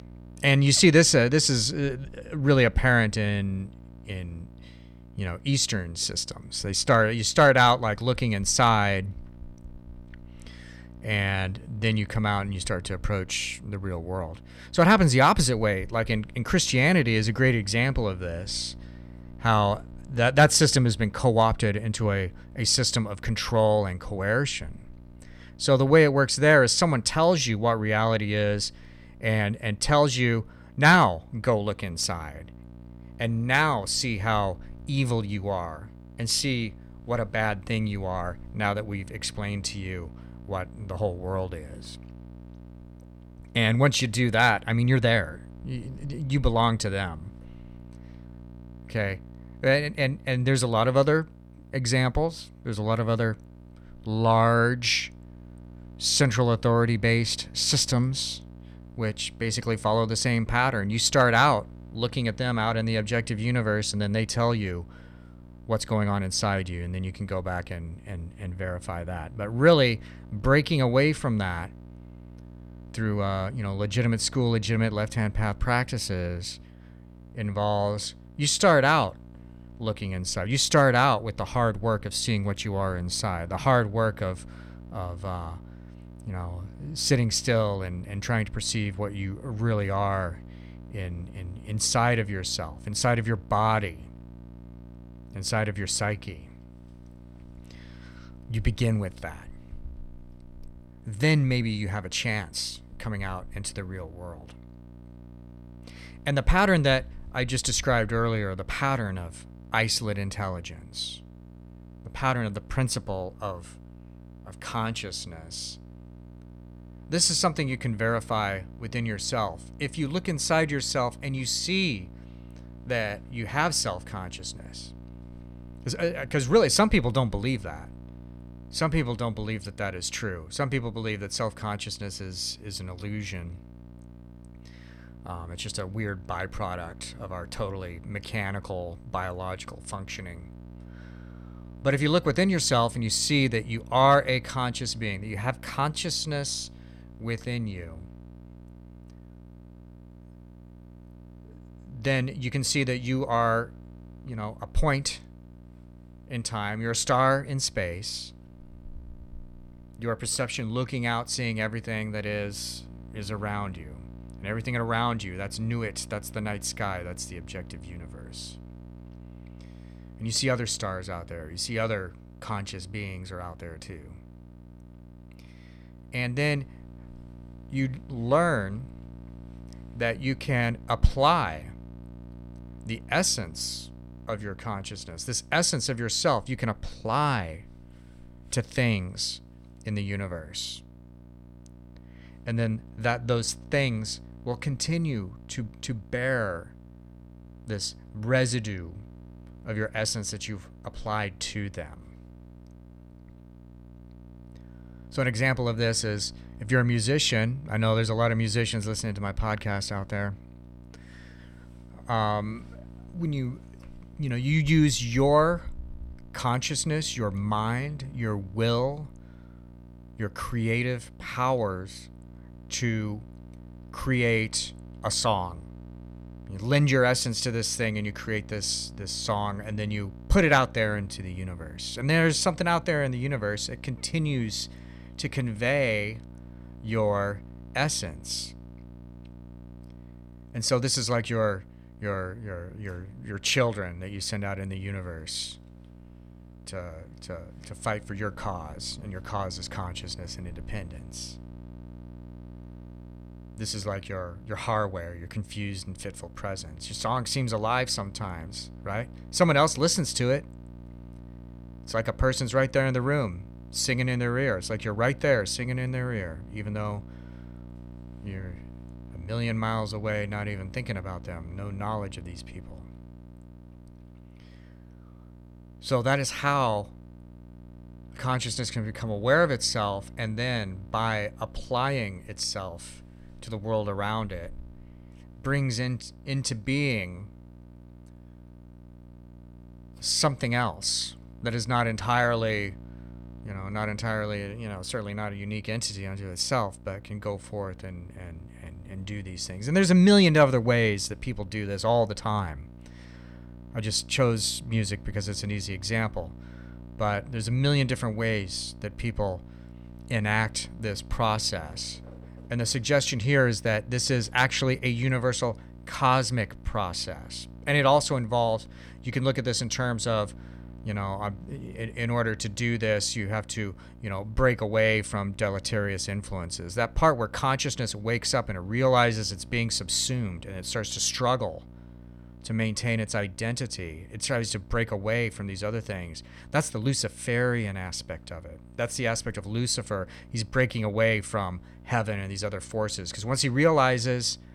and you see this. Uh, this is uh, really apparent in in you know Eastern systems. They start you start out like looking inside, and then you come out and you start to approach the real world. So it happens the opposite way. Like in in Christianity is a great example of this, how that, that system has been co-opted into a, a system of control and coercion. So the way it works there is someone tells you what reality is and and tells you, now go look inside and now see how evil you are and see what a bad thing you are now that we've explained to you what the whole world is. And once you do that, I mean you're there. You belong to them. okay? And, and and there's a lot of other examples. There's a lot of other large central authority based systems which basically follow the same pattern. You start out looking at them out in the objective universe and then they tell you what's going on inside you and then you can go back and and, and verify that. But really breaking away from that through uh, you know, legitimate school, legitimate left hand path practices involves you start out looking inside. You start out with the hard work of seeing what you are inside, the hard work of of uh you know, sitting still and and trying to perceive what you really are in in inside of yourself, inside of your body, inside of your psyche. You begin with that. Then maybe you have a chance coming out into the real world. And the pattern that I just described earlier, the pattern of isolate intelligence the pattern of the principle of of consciousness this is something you can verify within yourself if you look inside yourself and you see that you have self-consciousness because uh, really some people don't believe that some people don't believe that that is true some people believe that self-consciousness is is an illusion um, it's just a weird byproduct of our totally mechanical biological functioning. but if you look within yourself and you see that you are a conscious being, that you have consciousness within you, then you can see that you are, you know, a point in time, you're a star in space, your perception looking out, seeing everything that is, is around you and everything around you, that's nuit, that's the night sky, that's the objective universe. and you see other stars out there. you see other conscious beings are out there too. and then you learn that you can apply the essence of your consciousness, this essence of yourself, you can apply to things in the universe. and then that those things, Will continue to to bear this residue of your essence that you've applied to them. So an example of this is if you're a musician. I know there's a lot of musicians listening to my podcast out there. Um, when you you know you use your consciousness, your mind, your will, your creative powers to Create a song. You lend your essence to this thing, and you create this this song, and then you put it out there into the universe. And there's something out there in the universe that continues to convey your essence. And so this is like your your your your your children that you send out in the universe to to to fight for your cause, and your cause is consciousness and independence. This is like your, your hardware, your confused and fitful presence. Your song seems alive sometimes, right? Someone else listens to it. It's like a person's right there in the room singing in their ear. It's like you're right there singing in their ear, even though you're a million miles away, not even thinking about them, no knowledge of these people. So that is how consciousness can become aware of itself and then by applying itself to the world around it brings in, into being something else that is not entirely you know not entirely you know certainly not a unique entity unto itself but can go forth and, and and and do these things and there's a million other ways that people do this all the time i just chose music because it's an easy example but there's a million different ways that people enact this process and the suggestion here is that this is actually a universal cosmic process. And it also involves, you can look at this in terms of, you know, in order to do this, you have to, you know, break away from deleterious influences. That part where consciousness wakes up and it realizes it's being subsumed and it starts to struggle. To maintain its identity, it tries to break away from these other things. That's the Luciferian aspect of it. That's the aspect of Lucifer. He's breaking away from heaven and these other forces. Because once he realizes